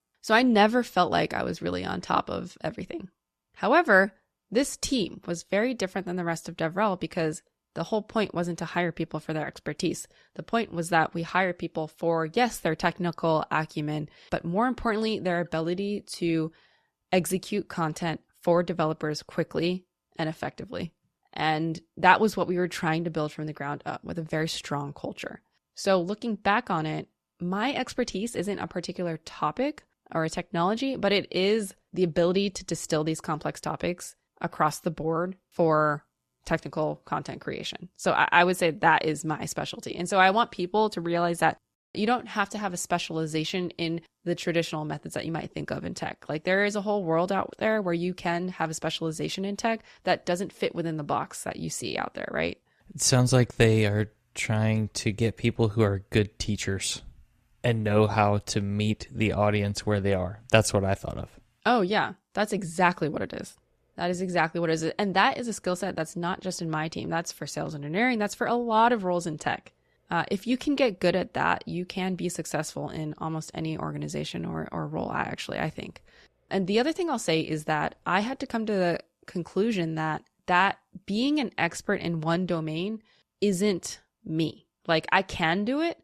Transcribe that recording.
So, I never felt like I was really on top of everything. However, this team was very different than the rest of DevRel because the whole point wasn't to hire people for their expertise. The point was that we hire people for, yes, their technical acumen, but more importantly, their ability to execute content. For developers quickly and effectively. And that was what we were trying to build from the ground up with a very strong culture. So, looking back on it, my expertise isn't a particular topic or a technology, but it is the ability to distill these complex topics across the board for technical content creation. So, I would say that is my specialty. And so, I want people to realize that. You don't have to have a specialization in the traditional methods that you might think of in tech. Like, there is a whole world out there where you can have a specialization in tech that doesn't fit within the box that you see out there, right? It sounds like they are trying to get people who are good teachers and know how to meet the audience where they are. That's what I thought of. Oh, yeah. That's exactly what it is. That is exactly what it is. And that is a skill set that's not just in my team, that's for sales engineering, that's for a lot of roles in tech. Uh, if you can get good at that, you can be successful in almost any organization or or role. Actually, I think. And the other thing I'll say is that I had to come to the conclusion that that being an expert in one domain isn't me. Like I can do it,